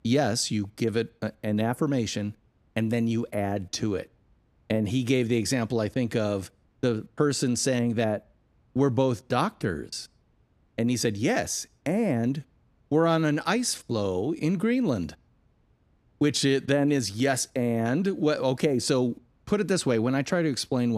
yes, you give it a, an affirmation, and then you add to it. And he gave the example, I think of the person saying that we're both doctors. And he said, yes, and we're on an ice floe in Greenland, which it then is yes and what, okay, so put it this way. when I try to explain